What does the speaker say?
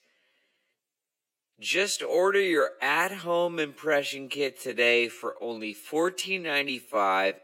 Just order your at home impression kit today for only